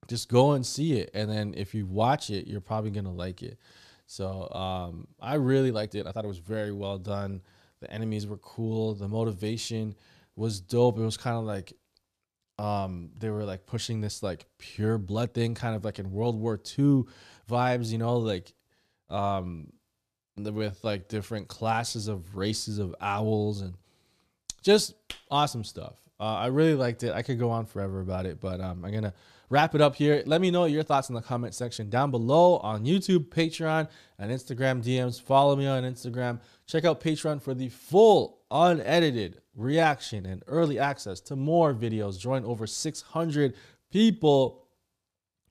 just go and see it. And then if you watch it, you're probably going to like it. So, um, I really liked it. I thought it was very well done. The enemies were cool. The motivation was dope. It was kind of like um, they were like pushing this like pure blood thing, kind of like in World War II vibes, you know? Like, um, with, like, different classes of races of owls and just awesome stuff. Uh, I really liked it. I could go on forever about it, but um, I'm gonna wrap it up here. Let me know your thoughts in the comment section down below on YouTube, Patreon, and Instagram DMs. Follow me on Instagram. Check out Patreon for the full, unedited reaction and early access to more videos. Join over 600 people